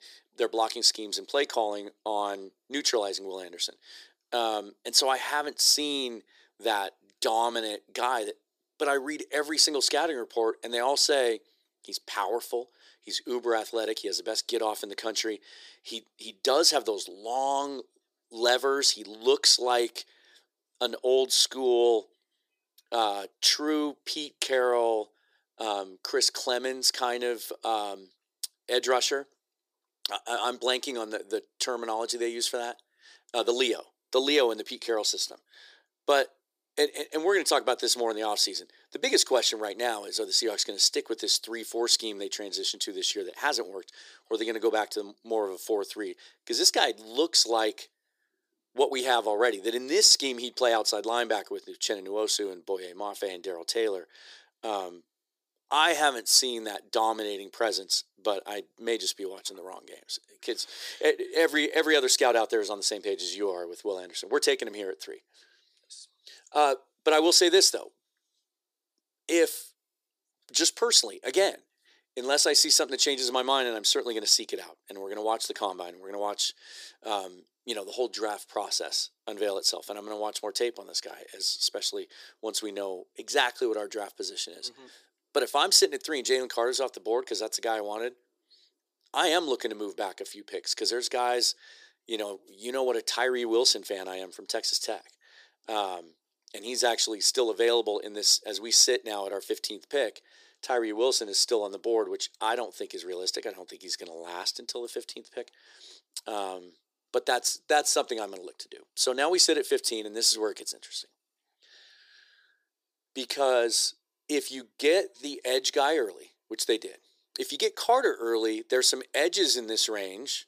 their blocking schemes and play calling on neutralizing Will Anderson, um, and so I haven't seen that dominant guy. That, but I read every single scouting report, and they all say he's powerful, he's uber athletic, he has the best get off in the country. He he does have those long levers. He looks like an old school, uh, true Pete Carroll, um, Chris Clemens kind of. Um, Edge rusher. I, I'm blanking on the, the terminology they use for that. Uh, The Leo, the Leo in the Pete Carroll system. But, and, and, and we're going to talk about this more in the off season. The biggest question right now is are the Seahawks going to stick with this 3 4 scheme they transitioned to this year that hasn't worked? Or are they going to go back to more of a 4 3? Because this guy looks like what we have already that in this scheme, he'd play outside linebacker with Cheninuosu and Boye Mafe and Daryl Taylor. Um, I haven't seen that dominating presence, but I may just be watching the wrong games, kids. Every every other scout out there is on the same page as you are with Will Anderson. We're taking him here at three. Uh, but I will say this though: if just personally, again, unless I see something that changes in my mind, and I'm certainly going to seek it out, and we're going to watch the combine, and we're going to watch, um, you know, the whole draft process unveil itself, and I'm going to watch more tape on this guy, as especially once we know exactly what our draft position is. Mm-hmm. But if I'm sitting at three and Jalen Carter's off the board because that's the guy I wanted, I am looking to move back a few picks because there's guys, you know, you know what a Tyree Wilson fan I am from Texas Tech, um, and he's actually still available in this as we sit now at our fifteenth pick. Tyree Wilson is still on the board, which I don't think is realistic. I don't think he's going to last until the fifteenth pick. Um, but that's that's something I'm going to look to do. So now we sit at fifteen, and this is where it gets interesting because if you get the edge guy early, which they did. If you get Carter early, there's some edges in this range